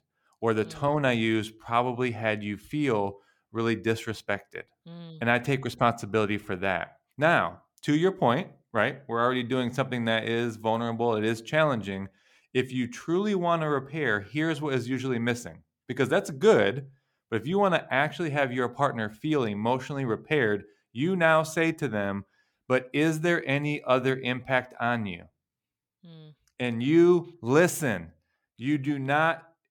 or the mm. tone I used probably had you feel really disrespected. Mm. And I take responsibility for that. Now, to your point, right? We're already doing something that is vulnerable. It is challenging. If you truly want to repair, here's what is usually missing because that's good. But if you want to actually have your partner feel emotionally repaired, you now say to them, but is there any other impact on you? Mm. And you listen. You do not